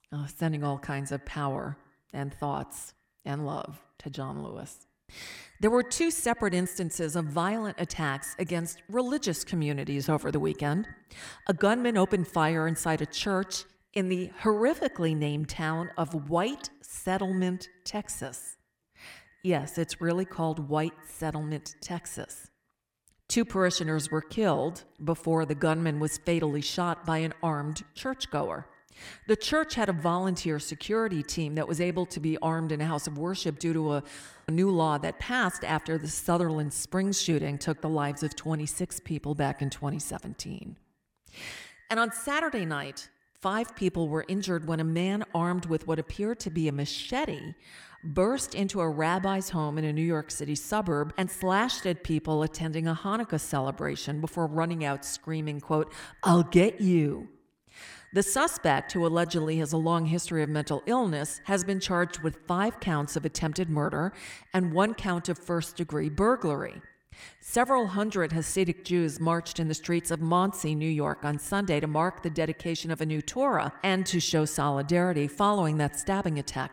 Oh, sending all kinds of power and thoughts and love to John Lewis. There were two separate instances of violent attacks against religious communities over the weekend. A gunman opened fire inside a church. In the horrifically named town of White Settlement, Texas. Yes, it's really called White Settlement, Texas. Two parishioners were killed before the gunman was fatally shot by an armed churchgoer. The church had a volunteer security team that was able to be armed in a house of worship due to a, a new law that passed after the Sutherland Springs shooting took the lives of 26 people back in 2017. And on Saturday night, Five people were injured when a man armed with what appeared to be a machete burst into a rabbi's home in a New York City suburb and slashed at people attending a Hanukkah celebration before running out screaming, quote, I'll get you. The suspect, who allegedly has a long history of mental illness, has been charged with five counts of attempted murder and one count of first degree burglary. Several hundred Hasidic Jews marched in the streets of Monsey, New York, on Sunday to mark the dedication of a new Torah and to show solidarity following that stabbing attack